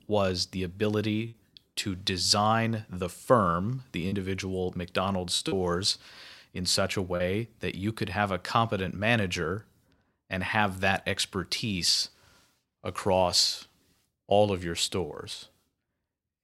was the ability to design the firm, the individual McDonald's stores, in such a way that you could have a competent manager. And have that expertise across all of your stores.